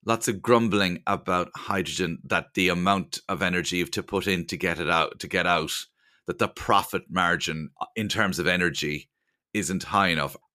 Lots of grumbling about hydrogen that the amount of energy you've to put in to get it out to get out, that the profit margin in terms of energy isn't high enough.